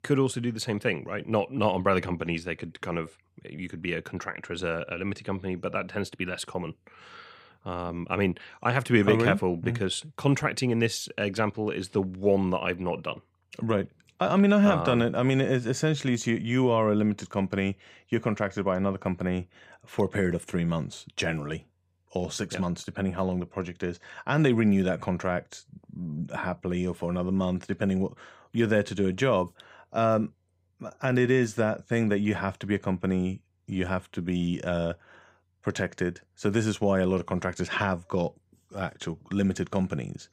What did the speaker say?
could also do the same thing, right? Not not umbrella companies. They could kind of—you could be a contractor as a, a limited company, but that tends to be less common. Um, I mean, I have to be a bit oh, really? careful because mm-hmm. contracting in this example is the one that I've not done. Right. I, I mean, I have um, done it. I mean, it is essentially, so you are a limited company. You're contracted by another company for a period of three months, generally, or six yeah. months, depending how long the project is. And they renew that contract happily or for another month, depending what you're there to do a job. Um, and it is that thing that you have to be a company, you have to be. Uh, protected so this is why a lot of contractors have got actual limited companies